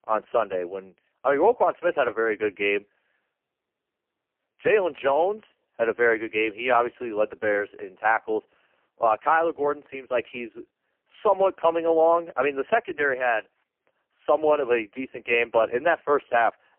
on Sunday when I mean Roquan Smith had a very good game. Jalen Jones had a very good game. He obviously led the Bears in tackles. Uh Kyler Gordon seems like he's somewhat coming along. I mean, the secondary had somewhat of a decent game, but in that first half,